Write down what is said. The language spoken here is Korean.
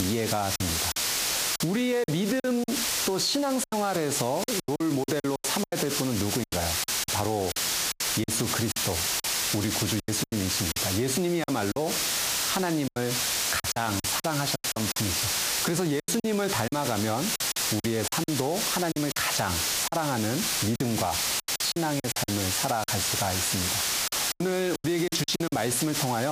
이해가 됩니다. 우리의 믿음 또 신앙생활에서 롤 모델로 삼아야 될 분은 누구인가요? 바로 예수 그리스도, 우리 구주 예수님이십니다. 예수님이야말로 하나님을 가장 사랑하셨던 분이죠. 그래서 예수님을 닮아가면 우리의 삶도 하나님을 가장 사랑하는 믿음과 신앙의 삶을 살아갈 수가 있습니다. 오늘 우리에게 주시는 말씀을